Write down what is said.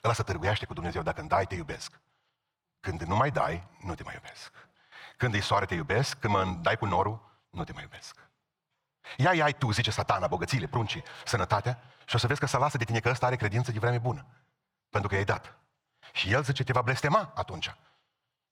Ăla să târguiaște cu Dumnezeu. Dacă îmi dai, te iubesc. Când nu mai dai, nu te mai iubesc. Când e soare, te iubesc. Când mă dai cu norul, nu te mai iubesc. Ia, i tu, zice satana, bogățile, pruncii, sănătatea și o să vezi că să lasă de tine că ăsta are credință de vreme bună. Pentru că i-ai dat. Și el zice, te va blestema atunci,